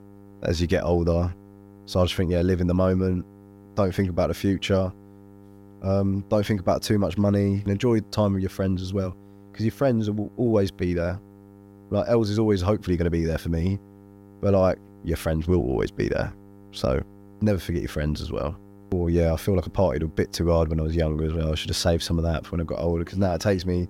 as you get older? So I just think, yeah, live in the moment. Don't think about the future. um Don't think about too much money. And enjoy the time with your friends as well because your friends will always be there. Like, Els is always hopefully going to be there for me, but like, your friends will always be there. So never forget your friends as well. Oh, yeah, I feel like I partied a bit too hard when I was younger as well. I should have saved some of that for when I got older because now it takes me,